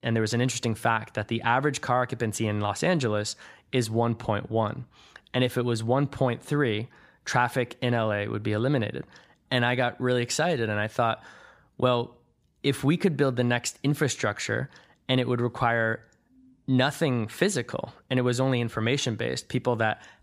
And there was an interesting fact that the average car occupancy in Los Angeles is 1.1. And if it was 1.3, Traffic in LA would be eliminated. And I got really excited and I thought, well, if we could build the next infrastructure and it would require nothing physical and it was only information based, people that